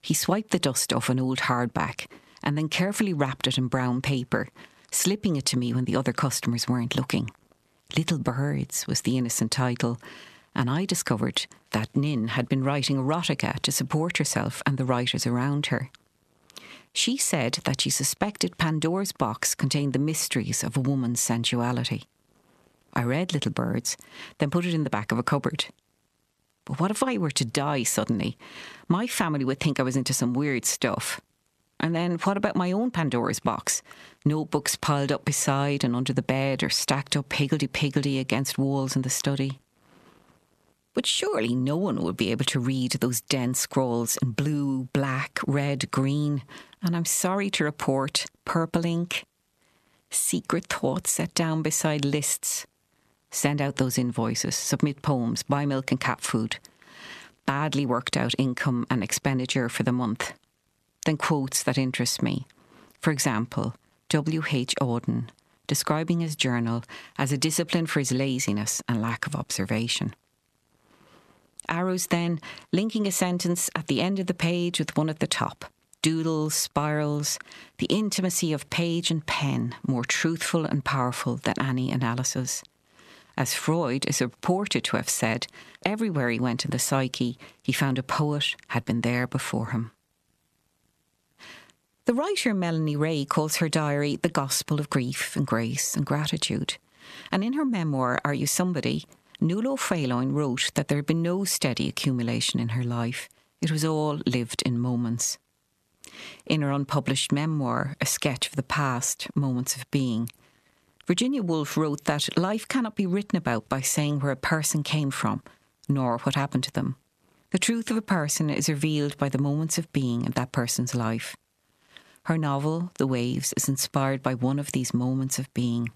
he swiped the dust off an old hardback and then carefully wrapped it in brown paper. Slipping it to me when the other customers weren't looking. Little Birds was the innocent title, and I discovered that Nin had been writing erotica to support herself and the writers around her. She said that she suspected Pandora's box contained the mysteries of a woman's sensuality. I read Little Birds, then put it in the back of a cupboard. But what if I were to die suddenly? My family would think I was into some weird stuff. And then what about my own Pandora's box? Notebooks piled up beside and under the bed or stacked up piggledy piggledy against walls in the study. But surely no one would be able to read those dense scrolls in blue, black, red, green, and I'm sorry to report purple ink. Secret thoughts set down beside lists. Send out those invoices, submit poems, buy milk and cat food. Badly worked out income and expenditure for the month. Then quotes that interest me. For example, W. H. Auden, describing his journal as a discipline for his laziness and lack of observation. Arrows then linking a sentence at the end of the page with one at the top. Doodles, spirals, the intimacy of page and pen more truthful and powerful than any analysis. As Freud is reported to have said, everywhere he went in the psyche, he found a poet had been there before him. The writer Melanie Ray calls her diary the gospel of grief and grace and gratitude. And in her memoir, Are You Somebody?, Nulo Freyloin wrote that there had been no steady accumulation in her life. It was all lived in moments. In her unpublished memoir, A Sketch of the Past Moments of Being, Virginia Woolf wrote that life cannot be written about by saying where a person came from, nor what happened to them. The truth of a person is revealed by the moments of being in that person's life. Her novel, The Waves, is inspired by one of these moments of being.